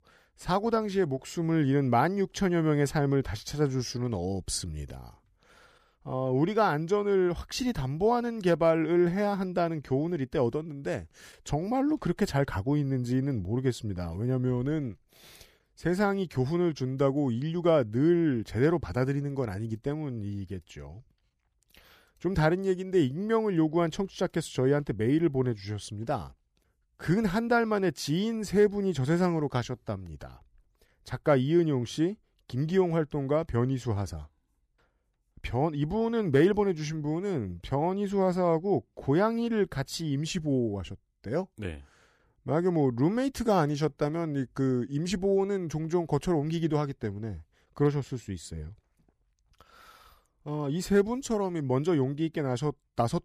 사고 당시에 목숨을 잃은 16,000여 명의 삶을 다시 찾아줄 수는 없습니다. 어, 우리가 안전을 확실히 담보하는 개발을 해야 한다는 교훈을 이때 얻었는데 정말로 그렇게 잘 가고 있는지는 모르겠습니다. 왜냐하면은. 세상이 교훈을 준다고 인류가 늘 제대로 받아들이는 건 아니기 때문이겠죠. 좀 다른 얘기인데 익명을 요구한 청취자께서 저희한테 메일을 보내주셨습니다. 근한달 만에 지인 세 분이 저세상으로 가셨답니다. 작가 이은용 씨, 김기용 활동가, 변희수 하사. 변이 분은 메일 보내주신 분은 변희수 하사하고 고양이를 같이 임시보호하셨대요? 네. 만약에 뭐 룸메이트가 아니셨다면 그 임시보호는 종종 거처로 옮기기도 하기 때문에 그러셨을 수 있어요. 어, 이세 분처럼 먼저 용기있게